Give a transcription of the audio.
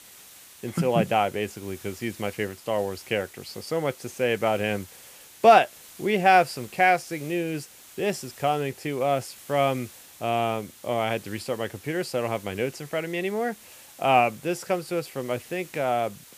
Until I die, basically, because he's my favorite Star Wars character. So, so much to say about him. But we have some casting news. This is coming to us from, um, oh, I had to restart my computer, so I don't have my notes in front of me anymore. Uh, this comes to us from, I think, uh,